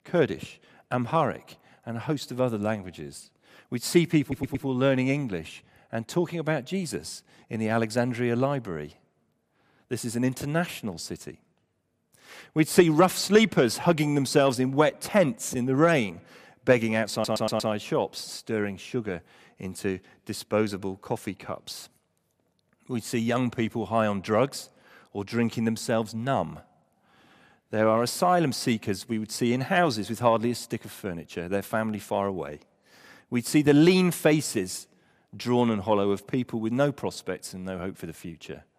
Kurdish, Amharic, and a host of other languages. We'd see people learning English and talking about Jesus in the Alexandria Library. This is an international city. We'd see rough sleepers hugging themselves in wet tents in the rain, begging outside shops, stirring sugar into disposable coffee cups. We'd see young people high on drugs or drinking themselves numb. There are asylum seekers we would see in houses with hardly a stick of furniture, their family far away. We'd see the lean faces, drawn and hollow, of people with no prospects and no hope for the future.